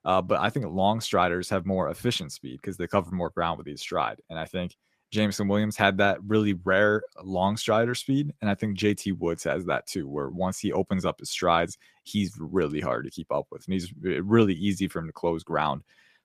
uh, but i think long striders have more efficient speed because they cover more ground with each stride and i think Jameson Williams had that really rare long strider speed, and I think JT Woods has that too. Where once he opens up his strides, he's really hard to keep up with, and he's really easy for him to close ground.